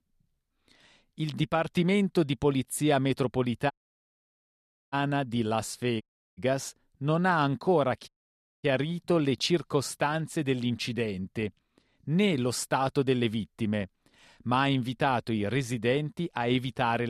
Il Dipartimento di Polizia Metropolitana di Las Vegas non ha ancora chiarito le circostanze dell'incidente né lo stato delle vittime, ma ha invitato i residenti a evitare